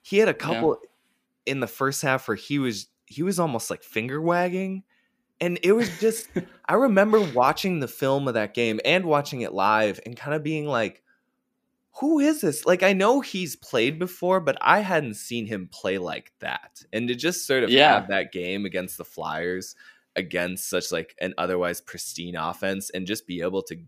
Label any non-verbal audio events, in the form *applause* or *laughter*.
he had a couple yeah. in the first half where he was he was almost like finger wagging and it was just *laughs* i remember watching the film of that game and watching it live and kind of being like who is this like i know he's played before but i hadn't seen him play like that and to just sort of yeah. have that game against the flyers against such like an otherwise pristine offense and just be able to